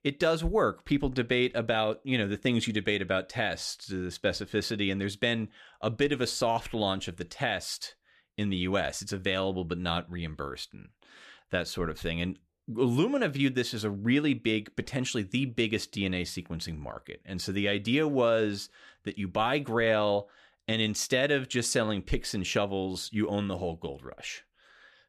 it does work. People debate about, you know, the things you debate about tests, the specificity. And there's been a bit of a soft launch of the test – in the US, it's available but not reimbursed and that sort of thing. And Illumina viewed this as a really big, potentially the biggest DNA sequencing market. And so the idea was that you buy Grail and instead of just selling picks and shovels, you own the whole gold rush.